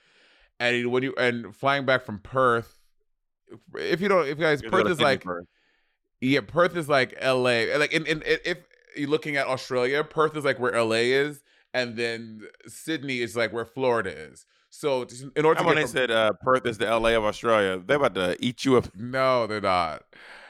and when you and flying back from Perth, if you don't, if you guys, You're Perth is like. Yeah, Perth is like LA. And like in, in, in, if you're looking at Australia, Perth is like where LA is and then Sydney is like where Florida is. So just in order I to I from- said uh, Perth is the LA of Australia. They are about to eat you up. A- no, they're not.